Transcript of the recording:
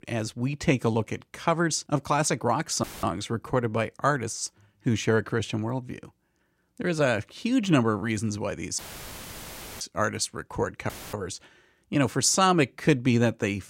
as we take a look at covers of classic rock songs recorded by artists who share a Christian worldview. There's a huge number of reasons why these artists record covers. You know, for some it could be that they